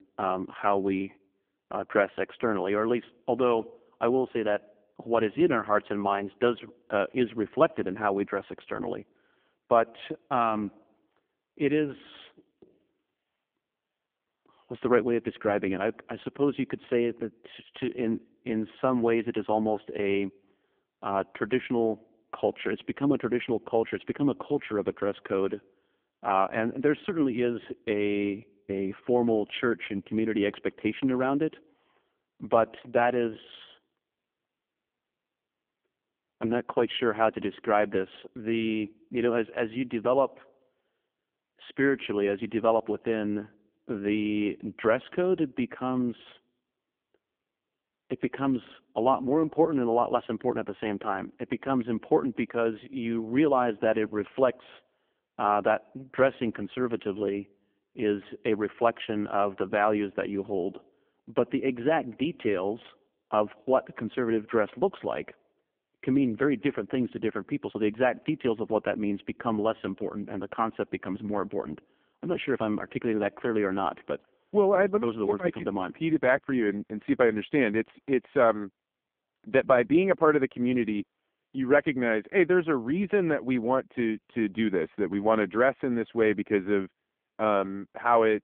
um, how we uh, dress externally. or at least although I will say that what is in our hearts and minds does uh, is reflected in how we dress externally. But um, it is what's the right way of describing it? I, I suppose you could say that to, to, in, in some ways it is almost a uh, traditional culture. It's become a traditional culture, It's become a culture of a dress code. Uh, and there certainly is a, a formal church and community expectation around it, but that is I'm not quite sure how to describe this. The you know as, as you develop spiritually, as you develop within the dress code it becomes it becomes a lot more important and a lot less important at the same time. It becomes important because you realize that it reflects, uh, that dressing conservatively is a reflection of the values that you hold, but the exact details of what conservative dress looks like can mean very different things to different people. So the exact details of what that means become less important, and the concept becomes more important. I'm not sure if I'm articulating that clearly or not, but well, those let me are the see words that I come to mind. Repeat it back for you and, and see if I understand. it's, it's um, that by being a part of the community. You recognize, hey, there's a reason that we want to to do this, that we want to dress in this way because of um, how it